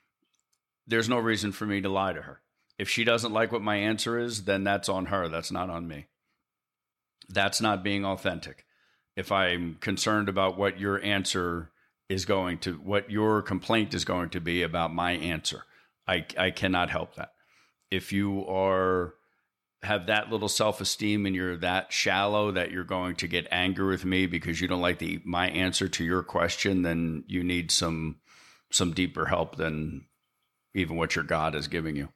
there's no reason for me to lie to her. if she doesn't like what my answer is, then that's on her. that's not on me. that's not being authentic. if i'm concerned about what your answer is going to, what your complaint is going to be about my answer, i, I cannot help that. if you are have that little self-esteem and you're that shallow that you're going to get angry with me because you don't like the my answer to your question then you need some some deeper help than even what your god is giving you